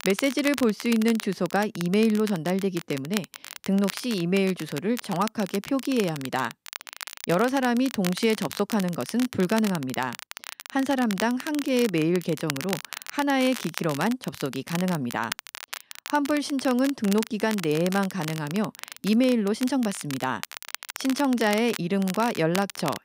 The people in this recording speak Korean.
메시지를 볼수 있는 주소가 이메일로 전달되기 때문에 등록 시 이메일 주소를 정확하게 표기해야 합니다. 여러 사람이 동시에 접속하는 것은 불가능합니다. 한 사람당 한 개의 메일 계정으로 하나의 기기로만 접속이 가능합니다. 환불 신청은 등록 기간 내에만 가능하며 이메일로 신청받습니다. 신청자의 이름과 연락처,